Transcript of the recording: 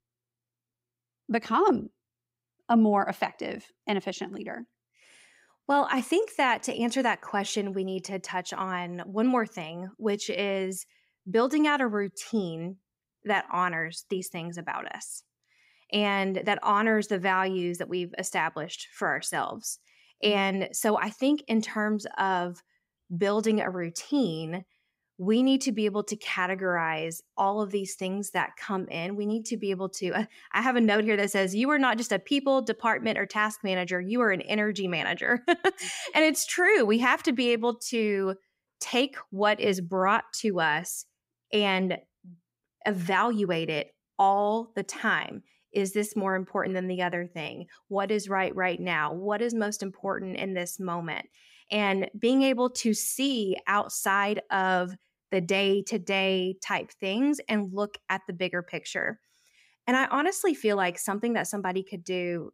become a more effective and efficient leader? Well, I think that to answer that question, we need to touch on one more thing, which is building out a routine that honors these things about us and that honors the values that we've established for ourselves. And so I think in terms of building a routine, we need to be able to categorize all of these things that come in. We need to be able to. I have a note here that says, You are not just a people, department, or task manager. You are an energy manager. and it's true. We have to be able to take what is brought to us and evaluate it all the time. Is this more important than the other thing? What is right right now? What is most important in this moment? And being able to see outside of. The day to day type things and look at the bigger picture. And I honestly feel like something that somebody could do